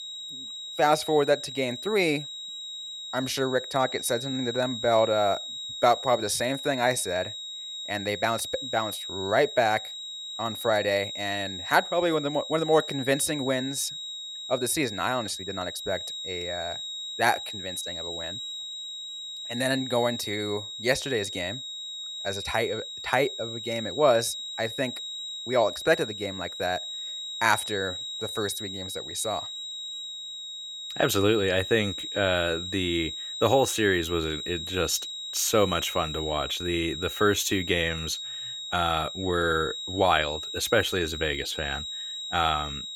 Fast forward that to game three, I'm sure Rick Tockett said something to them about uh, about probably the same thing I said, and they bounced bounced right back on Friday and had probably one of the more, one of the more convincing wins of the season. I honestly did not expect a uh, that convincing of a win, and then going to yesterday's game. As a tight, tight of a game it was. I think we all expected the game like that after the first three games that we saw. Absolutely, I think uh, the the whole series was an, it just so much fun to watch. the The first two games uh, were wild, especially as a Vegas fan.